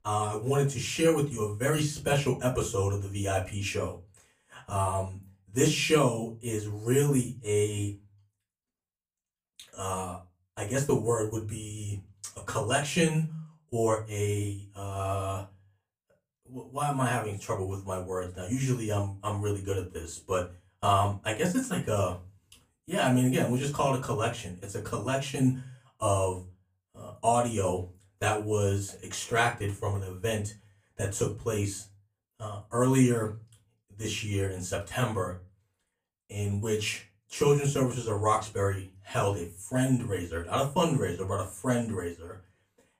uh, i wanted to share with you a very special episode of the vip show um, this show is really a uh, I guess the word would be a collection or a. Uh, why am I having trouble with my words now? Usually, I'm I'm really good at this, but um, I guess it's like a. Yeah, I mean, again, we'll just call it a collection. It's a collection of uh, audio that was extracted from an event that took place uh, earlier this year in September, in which Children's Services of Roxbury held a friendraiser, not a fundraiser, but a friendraiser